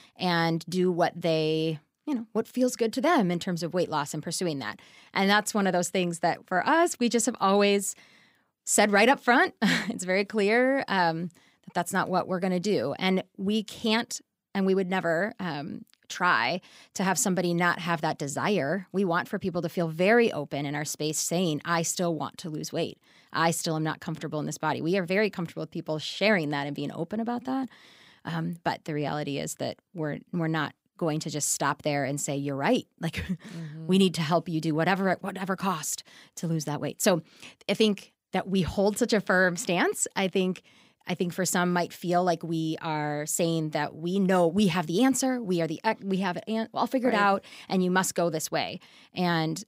and do what they, you know, what feels good to them in terms of weight loss and pursuing that. And that's one of those things that for us, we just have always said right up front, it's very clear um, that that's not what we're going to do. And we can't and we would never um, try to have somebody not have that desire. We want for people to feel very open in our space saying, I still want to lose weight. I still am not comfortable in this body. We are very comfortable with people sharing that and being open about that. Um, but the reality is that we're we're not going to just stop there and say you're right like mm-hmm. we need to help you do whatever at whatever cost to lose that weight. So I think that we hold such a firm stance, I think I think for some might feel like we are saying that we know we have the answer, we are the we have it all figured right. out and you must go this way. And